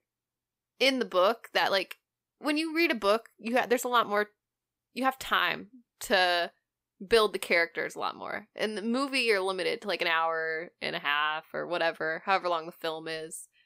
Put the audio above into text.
in the book that, like, when you read a book, you have. There's a lot more. You have time to build the characters a lot more. In the movie, you're limited to like an hour and a half or whatever, however long the film is.